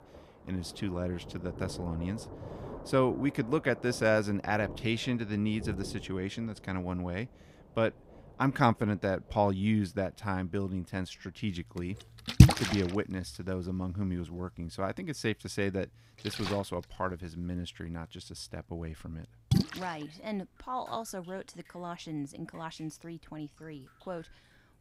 in his two letters to the Thessalonians. So we could look at this as an adaptation to the needs of the situation. That's kind of one way. But I'm confident that Paul used that time building tents strategically to be a witness to those among whom he was working so i think it's safe to say that this was also a part of his ministry not just a step away from it right and paul also wrote to the colossians in colossians 3.23 quote